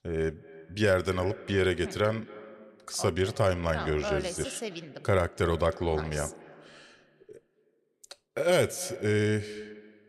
Ee, bir yerden alıp bir yere getiren Hı. kısa okay. bir timeline tamam, göreceğizdir. Karakter odaklı olmayan. Evet, e,